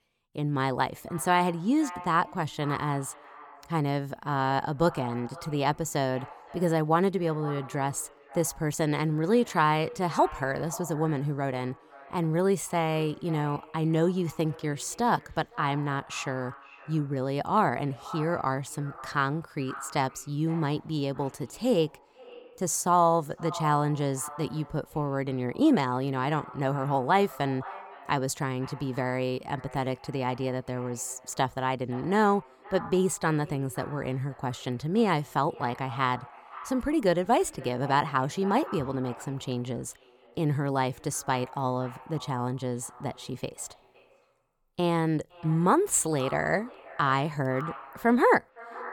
in my life? And so I had used that question as kind of uh, a bookend to the episode. Because I wanted to be able to address this person and really try to help her. This was a woman who wrote in and really say, you know, I know you think you're stuck, but I'm not sure you really are. And here are some concrete steps you might be able to take to solve the challenges that you put forward in your email. You know, I don't know her whole life. And I was trying to be very empathetic to the idea that there was stuff that I didn't know. But based on the things that were in her question to me, I felt like I had. Some pretty good advice to give about how she might be able to make some changes in her life, despite all of the challenges that she faced. And months later, I heard from her,